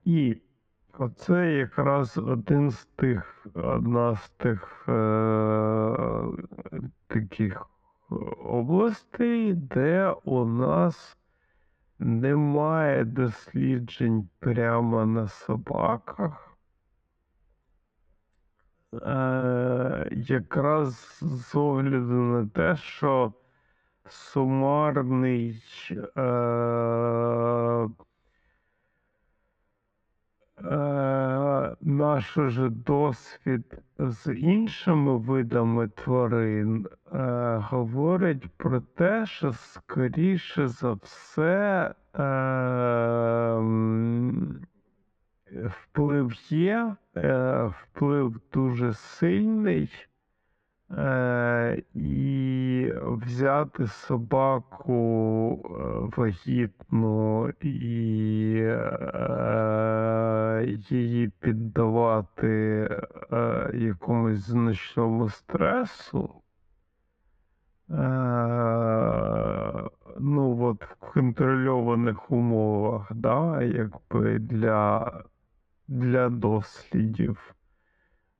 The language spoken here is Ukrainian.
І оце якраз один з тих, одна з тих таких областей, де у нас немає досліджень прямо на собаках. Якраз з огляду на те, що сумарний Е, наш уже досвід з іншими видами тварин е, говорить про те, що, скоріше за все, е, вплив є, е, вплив дуже сильний, е, і взяти собаку вагітну і е, її піддавати якомусь значному стресу е, ну, от в контрольованих умовах, да, якби для, для дослідів,